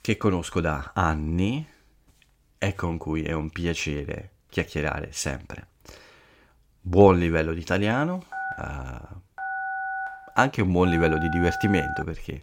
che conosco da anni e con cui è un piacere chiacchierare sempre buon livello di italiano, eh, anche un buon livello di divertimento perché